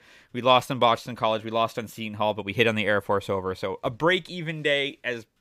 We lost in Boston College. We lost on Seton Hall, but we hit on the Air Force over. So a break-even day, as